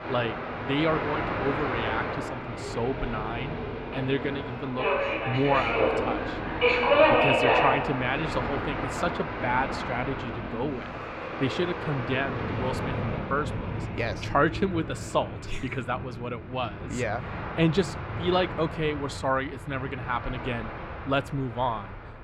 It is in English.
like they are going to overreact to something so benign and they're going to even look more out of touch because they're trying to manage the whole thing it's such a bad strategy to go with they should have condemned will smith in the first place yes charge him with assault because that was what it was yeah. and just be like okay we're sorry it's never going to happen again let's move on